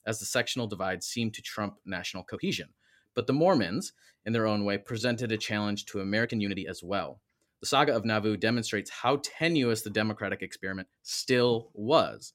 as the sectional divide seemed to trump national cohesion. But the Mormons, in their own way, presented a challenge to American unity as well. The saga of Nauvoo demonstrates how tenuous the democratic experiment still was.